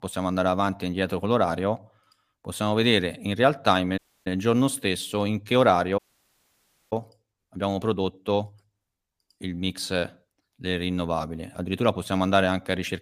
Possiamo andare avanti e indietro con l'orario, possiamo vedere in real time, nel giorno stesso, in che orario abbiamo prodotto il mix le rinnovabili. Addirittura possiamo andare anche a